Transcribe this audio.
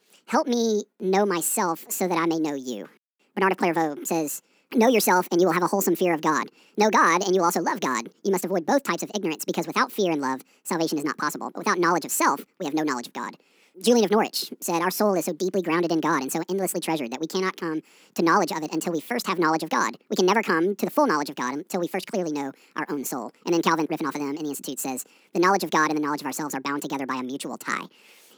help me know myself so that I may know you. Bernard of Clairvaux says, Know yourself, and you will have a wholesome fear of God. Know God, and you will also love God. You must avoid both types of ignorance because without fear and love, salvation is not possible. But without knowledge of self, we have no knowledge of God. Julian of Norwich said, Our soul is so deeply grounded in God and so endlessly treasured that we cannot come to knowledge of it until we first have knowledge of God we can never come to the full knowledge of God until we first clearly know our own soul and then Calvin riffing off of them in the institute says the knowledge of God and the knowledge of ourselves are bound together by a mutual tie